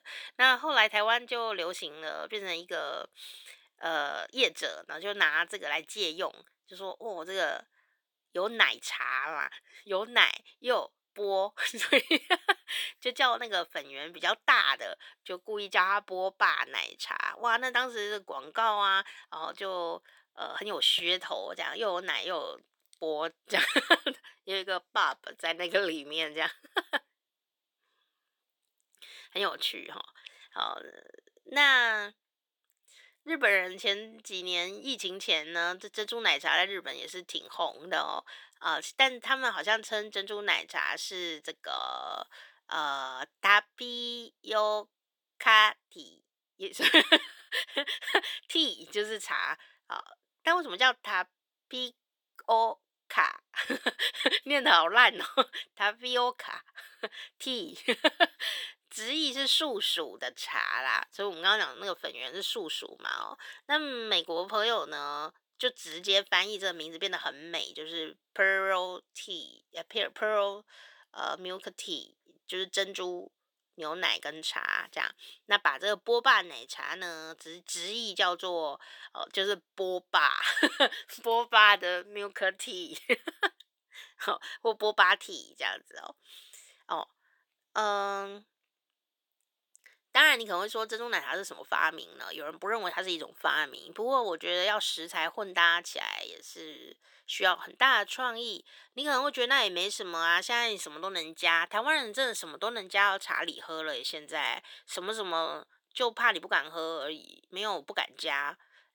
？那后来台湾就流行了，变成一个呃业者，然后就拿这个来借用，就说哦，这个有奶茶嘛，有奶又。Yo, 播，所以就叫那个粉源比较大的，就故意叫他播爸奶茶。哇，那当时的广告啊，然后就呃很有噱头這有有，这样又有奶又有波，这样有一个爸在那个里面，这样很有趣哈、喔。好，那日本人前几年疫情前呢，这珍珠奶茶在日本也是挺红的哦、喔。啊、呃！但他们好像称珍珠奶茶是这个呃，Tapioca tea，T 就是茶啊、呃。但为什么叫 Tapioca？念的好烂哦，Tapioca tea，呵呵直译是素薯的茶啦。所以我们刚刚讲那个粉圆是素薯嘛哦。那美国朋友呢？就直接翻译这个名字变得很美，就是 pearl tea，pearl pearl，、uh, 呃 milk tea，就是珍珠牛奶跟茶这样。那把这个波霸奶茶呢，直直译叫做呃、哦，就是波霸呵呵波霸的 milk tea，呵呵或波霸 tea 这样子哦哦嗯。当然，你可能会说珍珠奶茶是什么发明呢？有人不认为它是一种发明。不过我觉得要食材混搭起来也是需要很大的创意。你可能会觉得那也没什么啊，现在你什么都能加，台湾人真的什么都能加到茶里喝了。现在什么什么就怕你不敢喝而已，没有不敢加